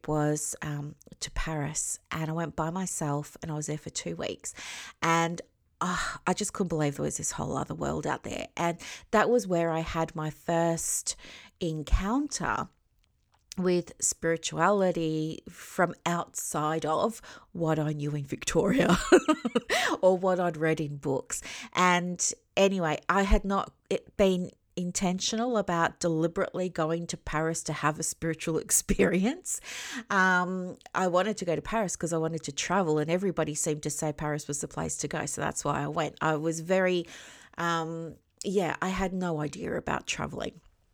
was um, to Paris, and I went by myself, and I was there for two weeks. And oh, I just couldn't believe there was this whole other world out there, and that was where I had my first encounter. With spirituality from outside of what I knew in Victoria or what I'd read in books. And anyway, I had not been intentional about deliberately going to Paris to have a spiritual experience. Um, I wanted to go to Paris because I wanted to travel, and everybody seemed to say Paris was the place to go. So that's why I went. I was very, um, yeah, I had no idea about traveling.